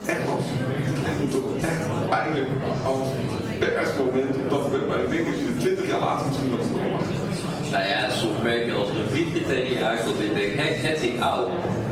echt was. Dat lijkt me toch wel echt pijnlijk als persmoment op dat moment, maar ik denk dat je de twintig jaar later misschien wel om kan lachen. Nou ja, soms merk je als er een vliegje tegen je aankomt dat je denkt, hé, Gertie, die